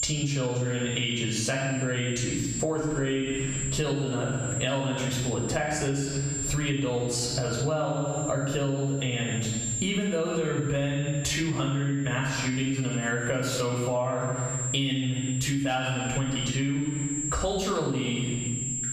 children ages second grade to fourth grade killed in an elementary school in Texas. Three adults as well are killed. And even though there have been 200 mass shootings in America so far in 2022, culturally,